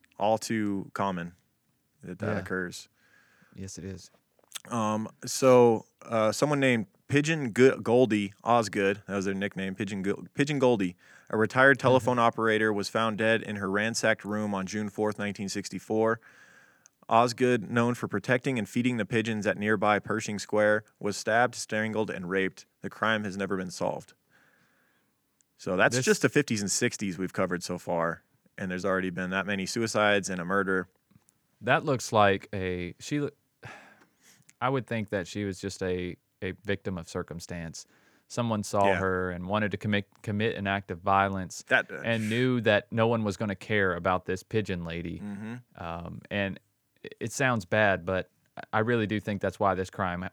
all too common that that yeah. occurs. Yes, it is. Um, so, uh, someone named Pigeon Go- Goldie Osgood, that was their nickname, Pigeon, Go- Pigeon Goldie, a retired telephone mm-hmm. operator, was found dead in her ransacked room on June 4th, 1964. Osgood, known for protecting and feeding the pigeons at nearby Pershing Square, was stabbed, strangled, and raped. The crime has never been solved. So that's this, just the '50s and '60s we've covered so far, and there's already been that many suicides and a murder. That looks like a she. I would think that she was just a, a victim of circumstance. Someone saw yeah. her and wanted to commit commit an act of violence, that, uh, and knew that no one was going to care about this pigeon lady. Mm-hmm. Um, and it sounds bad, but I really do think that's why this crime